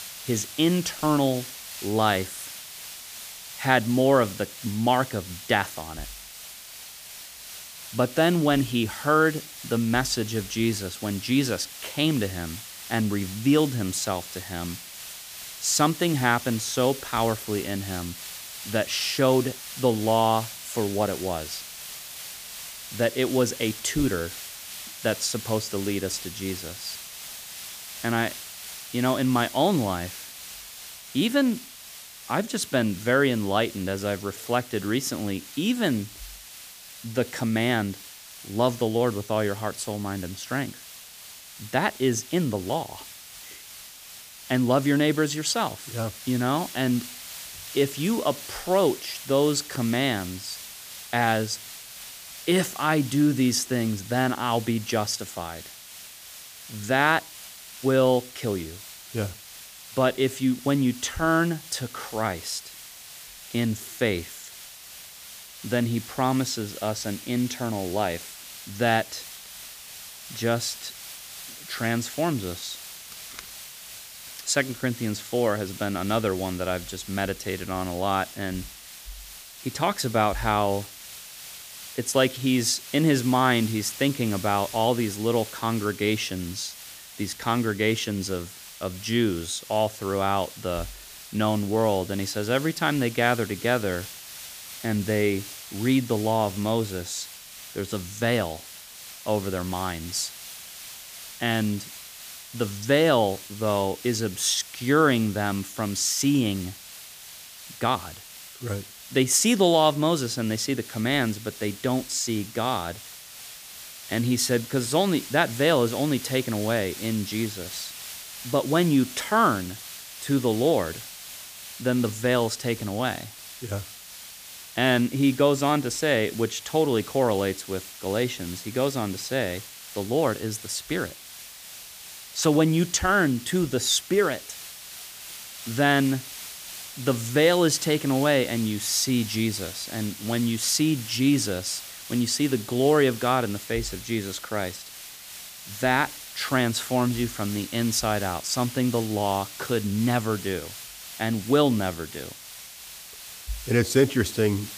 his internal life had more of the mark of death on it. But then, when he heard the message of Jesus, when Jesus came to him and revealed himself to him, something happened so powerfully in him that showed the law for what it was that it was a tutor that's supposed to lead us to jesus and i you know in my own life even i've just been very enlightened as i've reflected recently even the command love the lord with all your heart soul mind and strength that is in the law and love your neighbors yourself yeah. you know and if you approach those commands as If I do these things, then I'll be justified. That will kill you. Yeah. But if you, when you turn to Christ in faith, then he promises us an internal life that just transforms us. Second Corinthians 4 has been another one that I've just meditated on a lot. And he talks about how. It's like he's in his mind he's thinking about all these little congregations these congregations of of Jews all throughout the known world and he says every time they gather together and they read the law of Moses there's a veil over their minds and the veil though is obscuring them from seeing God right they see the law of Moses and they see the commands, but they don't see God. And he said, because only, that veil is only taken away in Jesus. But when you turn to the Lord, then the veil's taken away. Yeah. And he goes on to say, which totally correlates with Galatians, he goes on to say, the Lord is the Spirit. So when you turn to the Spirit, then. The veil is taken away and you see Jesus. And when you see Jesus, when you see the glory of God in the face of Jesus Christ, that transforms you from the inside out, something the law could never do and will never do. And it's interesting,